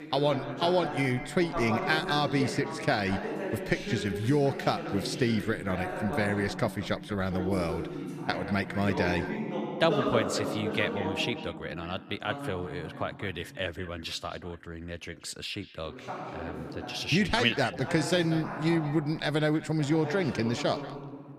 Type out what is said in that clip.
I want you tweeting at RB6K with pictures of your cup with Steve written on it from various coffee shops around the world. That would make my day. Double points if you get one with sheepdog written on. I'd be, I'd feel it was quite good if everyone just started ordering their drinks as sheepdog. Um, they're just a you'd sheep. hate I mean, that because then you wouldn't ever know which one was your drink in the shop.